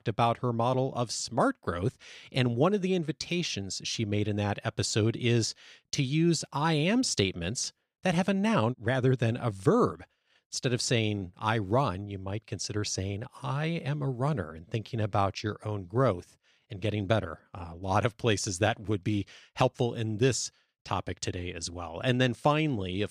about her model of smart growth. And one of the invitations she made in that episode is to use I am statements that have a noun rather than a verb. Instead of saying I run, you might consider saying I am a runner and thinking about your own growth and getting better. A lot of places that would be helpful in this. Topic today as well. And then finally,